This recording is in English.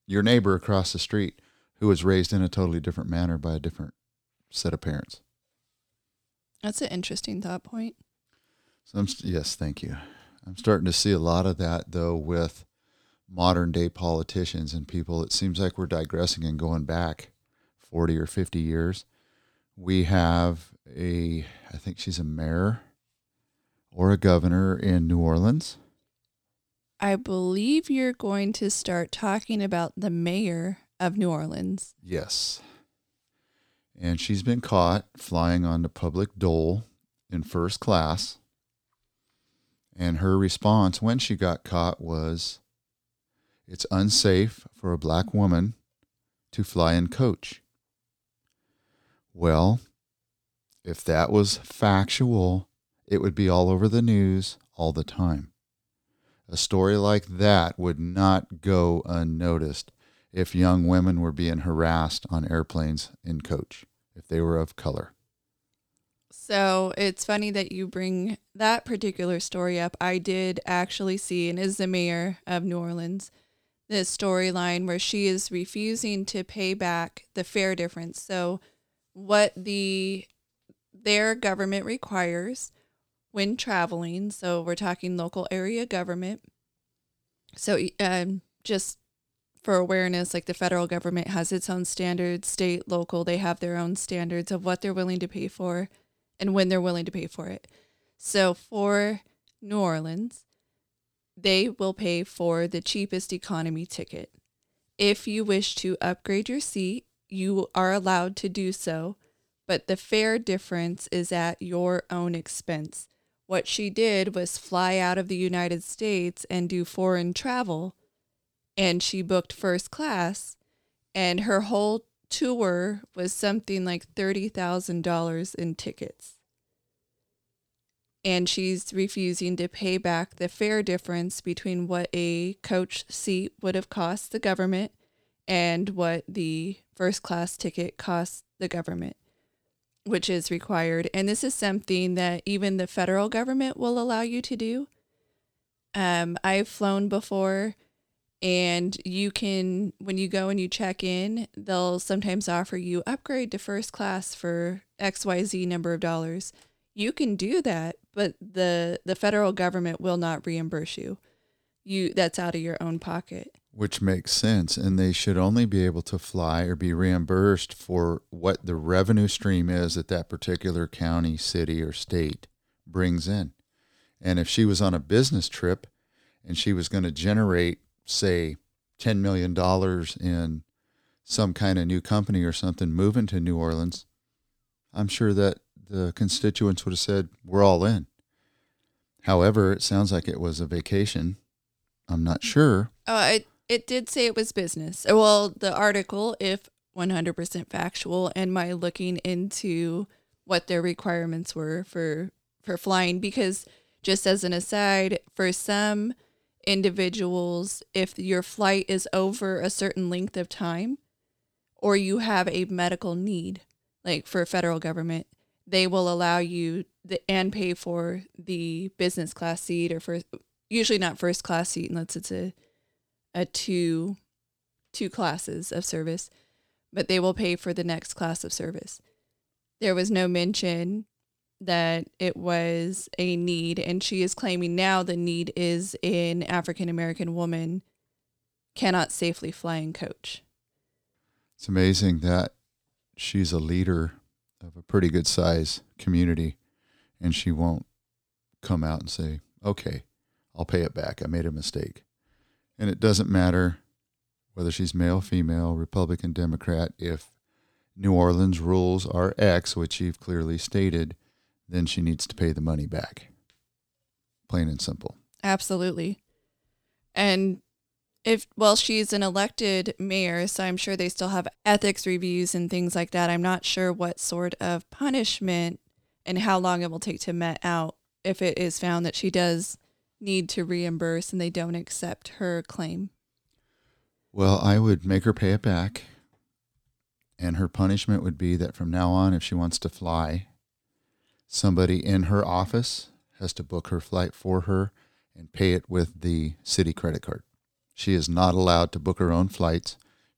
your neighbor across the street who was raised in a totally different manner by a different set of parents. that's an interesting thought point so I'm st- yes thank you i'm starting to see a lot of that though with modern day politicians and people it seems like we're digressing and going back forty or fifty years we have a i think she's a mayor. Or a governor in New Orleans? I believe you're going to start talking about the mayor of New Orleans. Yes. And she's been caught flying on the public dole in first class. And her response when she got caught was it's unsafe for a black woman to fly in coach. Well, if that was factual, it would be all over the news all the time a story like that would not go unnoticed if young women were being harassed on airplanes in coach if they were of color. so it's funny that you bring that particular story up i did actually see and is the mayor of new orleans this storyline where she is refusing to pay back the fare difference so what the their government requires when traveling so we're talking local area government so um, just for awareness like the federal government has its own standards state local they have their own standards of what they're willing to pay for and when they're willing to pay for it so for new orleans they will pay for the cheapest economy ticket if you wish to upgrade your seat you are allowed to do so but the fare difference is at your own expense what she did was fly out of the United States and do foreign travel and she booked first class and her whole tour was something like $30,000 in tickets and she's refusing to pay back the fair difference between what a coach seat would have cost the government and what the first class ticket cost the government which is required and this is something that even the federal government will allow you to do. Um, I've flown before and you can when you go and you check in, they'll sometimes offer you upgrade to first class for XYZ number of dollars. You can do that, but the the federal government will not reimburse you. You that's out of your own pocket which makes sense and they should only be able to fly or be reimbursed for what the revenue stream is that that particular county city or state brings in and if she was on a business trip and she was going to generate say ten million dollars in some kind of new company or something moving to new orleans i'm sure that the constituents would have said we're all in however it sounds like it was a vacation i'm not sure. oh uh, i it did say it was business well the article if 100% factual and my looking into what their requirements were for for flying because just as an aside for some individuals if your flight is over a certain length of time or you have a medical need like for a federal government they will allow you the, and pay for the business class seat or for usually not first class seat unless it's a a two two classes of service but they will pay for the next class of service there was no mention that it was a need and she is claiming now the need is an african american woman cannot safely fly in coach. it's amazing that she's a leader of a pretty good size community and she won't come out and say okay i'll pay it back i made a mistake. And it doesn't matter whether she's male, female, Republican, Democrat, if New Orleans rules are X, which you've clearly stated, then she needs to pay the money back. Plain and simple. Absolutely. And if well she's an elected mayor, so I'm sure they still have ethics reviews and things like that. I'm not sure what sort of punishment and how long it will take to met out if it is found that she does need to reimburse and they don't accept her claim. Well, I would make her pay it back and her punishment would be that from now on if she wants to fly, somebody in her office has to book her flight for her and pay it with the city credit card. She is not allowed to book her own flights.